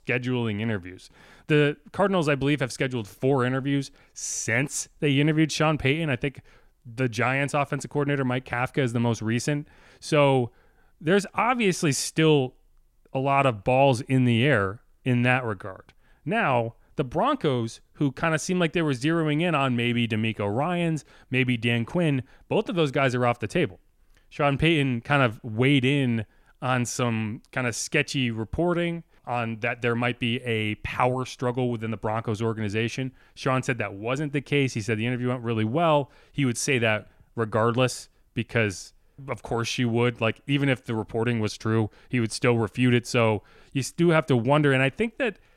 interviews. The Cardinals, I believe, have scheduled four interviews since they interviewed Sean Payton. I think the Giants offensive coordinator, Mike Kafka, is the most recent. So there's obviously still a lot of balls in the air in that regard. Now, the Broncos who kind of seemed like they were zeroing in on maybe D'Amico Ryans, maybe Dan Quinn, both of those guys are off the table. Sean Payton kind of weighed in on some kind of sketchy reporting on that there might be a power struggle within the Broncos organization. Sean said that wasn't the case. He said the interview went really well. He would say that regardless because, of course, she would. Like, even if the reporting was true, he would still refute it. So you do have to wonder, and I think that,